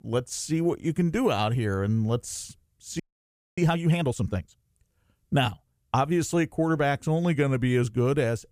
Let's see what you can do out here, and let's see how you handle some things. Now, obviously, a quarterback's only going to be as good as